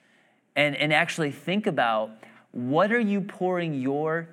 and, and actually think about what are you pouring your